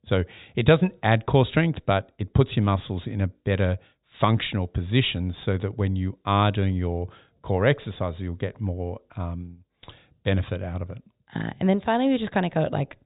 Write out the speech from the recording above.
so it doesn't add core strength but it puts your muscles in a better functional position so that when you are doing your core exercise you'll get more um, benefit out of it uh, and then finally we just kind of got like